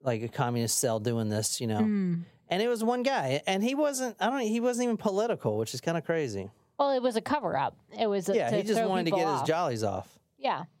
like a communist cell doing this, you know. Mm. And it was one guy, and he wasn't. I don't. He wasn't even political, which is kind of crazy. Well, it was a cover up. It was. A, yeah, to he just wanted to get off. his jollies off. Yeah.